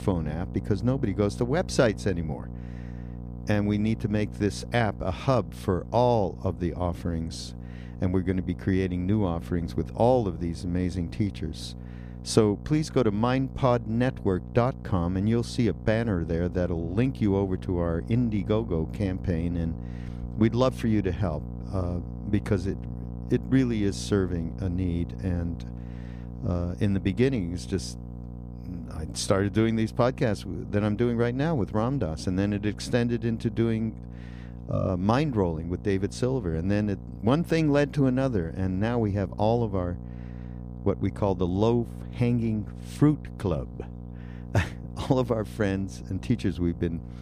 app, because nobody goes to websites anymore. And we need to make this app a hub for all of the offerings. And we're going to be creating new offerings with all of these amazing teachers. So please go to mindpodnetwork.com and you'll see a banner there that'll link you over to our Indiegogo campaign and we'd love for you to help uh, because it it really is serving a need and uh, in the beginnings just I started doing these podcasts that I'm doing right now with Ramdas and then it extended into doing uh, mind rolling with David Silver and then it, one thing led to another and now we have all of our what we call the low hanging fruit club. all of our friends and teachers we've been